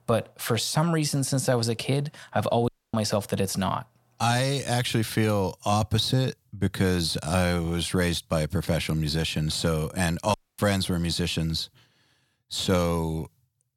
But for some reason, since I was a kid, I've always told myself that it's not. I actually feel opposite because I was raised by a professional musician so and all friends were musicians so